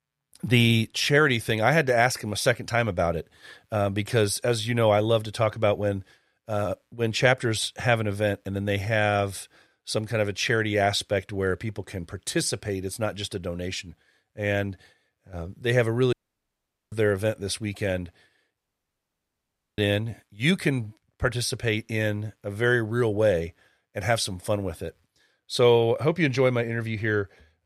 the charity thing I had to ask him a second time about it uh, because as you know I love to talk about when uh, when chapters have an event and then they have some kind of a charity aspect where people can participate, it's not just a donation. And uh, they have a really of their event this weekend interested in, you can participate in a very real way and have some fun with it. So I hope you enjoy my interview here